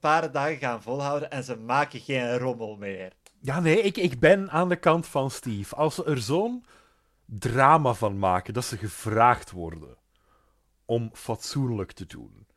paar dagen gaan volhouden en ze maken geen rommel meer. Ja, nee, ik, ik ben aan de kant van Steve. Als ze er zo'n drama van maken, dat ze gevraagd worden om fatsoenlijk te doen.